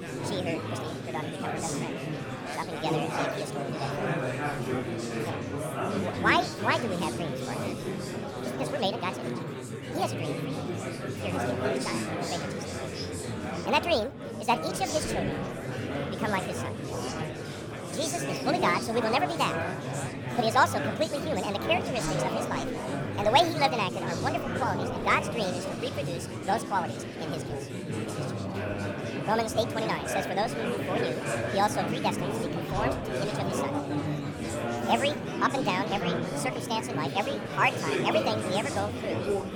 she her christy her daughter had become her best friend shopping together at the ikea store will do that for you you know wh- why why do we have dreams for our kids it's because we're made in god's image he has a dream for you if you're his kid his child through faith in Jesus. And that dream is that each of his children become like his son. Jesus is fully God, so we will never be that. But he is also completely human, and the characteristics of his life and the way he lived and acted are wonderful qualities. And God's dream is to reproduce those qualities in his kids, in his children. Romans 8:29 says for those whom he foreknew he also predestined to be conformed to the image of his son. Every up and down, every circumstance in life, every hard time, everything we ever go through,